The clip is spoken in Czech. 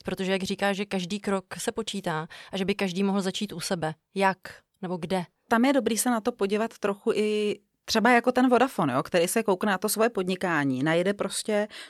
protože jak říká, že každý krok se počítá a že by každý mohl začít u sebe. Jak? Nebo kde? Tam je dobrý se na to podívat trochu i třeba jako ten Vodafone, jo, který se koukne na to svoje podnikání, najde prostě